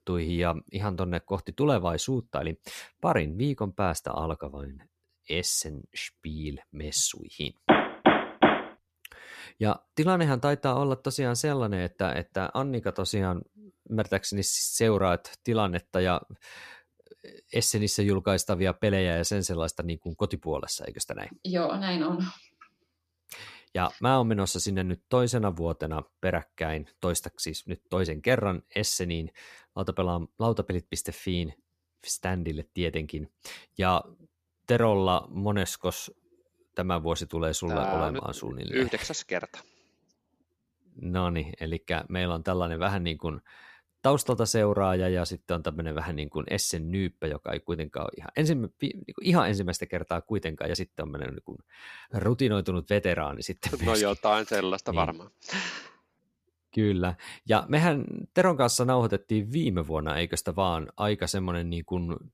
ja ihan tonne kohti tulevaisuutta. Eli parin viikon päästä alkavain Essen Spiel-messuihin. Ja tilannehan taitaa olla tosiaan sellainen, että, että Annika tosiaan ymmärtääkseni seuraat tilannetta ja Essenissä julkaistavia pelejä ja sen sellaista niin kuin kotipuolessa, eikö sitä näin? Joo, näin on. Ja mä olen menossa sinne nyt toisena vuotena peräkkäin, toistaksi siis nyt toisen kerran Esseniin, lautapela- lautapelit.fiin standille tietenkin. Ja Terolla, moneskos tämä vuosi tulee sinulle olemaan suunnilleen? Yhdeksäs kerta. No niin, eli meillä on tällainen vähän niin kuin taustalta seuraaja ja sitten on tämmöinen vähän niin kuin Essen-nyyppä, joka ei kuitenkaan ole ihan, ensimmä, ihan ensimmäistä kertaa kuitenkaan ja sitten on mennyt niin kuin rutinoitunut veteraani sitten. No myöskin. jotain sellaista niin. varmaan. Kyllä. Ja mehän Teron kanssa nauhoitettiin viime vuonna, eikö sitä vaan, aika semmoinen niin kuin